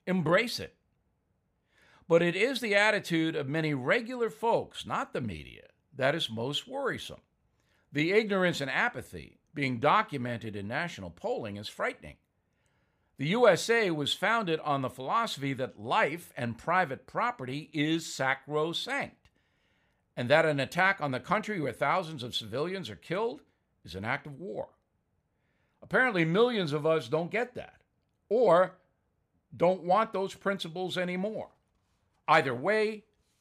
embrace it. But it is the attitude of many regular folks, not the media, that is most worrisome. The ignorance and apathy being documented in national polling is frightening. The USA was founded on the philosophy that life and private property is sacrosanct. And that an attack on the country where thousands of civilians are killed is an act of war. Apparently, millions of us don't get that or don't want those principles anymore. Either way,